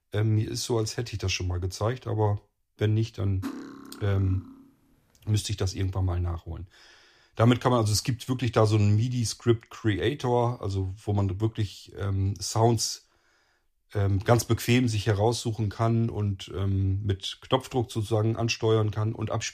mir ist so, als hätte ich das schon mal gezeigt, aber wenn nicht, dann ähm, müsste ich das irgendwann mal nachholen. Damit kann man also es gibt wirklich da so einen MIDI Script Creator, also wo man wirklich ähm, Sounds ähm, ganz bequem sich heraussuchen kann und ähm, mit Knopfdruck sozusagen ansteuern kann und